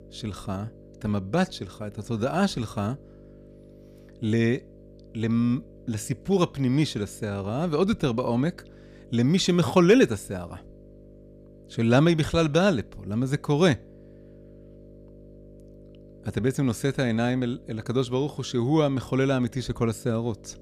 שלך, את המבט שלך, את התודעה שלך, לסיפור הפנימי של הסערה, ועוד יותר בעומק, למי שמחולל את הסערה. של למה היא בכלל באה לפה? למה זה קורה? אתה בעצם נושא את העיניים אל, אל הקדוש ברוך הוא, שהוא המחולל האמיתי של כל הסערות.